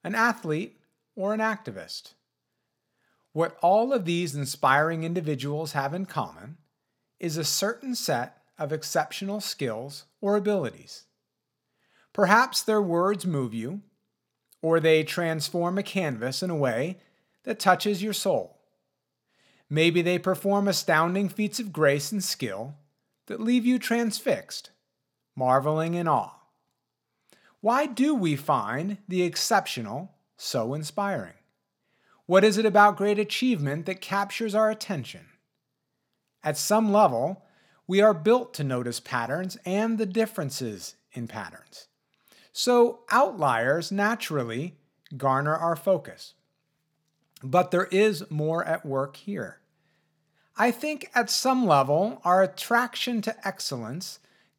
an athlete or an activist. What all of these inspiring individuals have in common is a certain set of exceptional skills or abilities. Perhaps their words move you. Or they transform a canvas in a way that touches your soul. Maybe they perform astounding feats of grace and skill that leave you transfixed, marveling in awe. Why do we find the exceptional so inspiring? What is it about great achievement that captures our attention? At some level, we are built to notice patterns and the differences in patterns. So, outliers naturally garner our focus. But there is more at work here. I think at some level, our attraction to excellence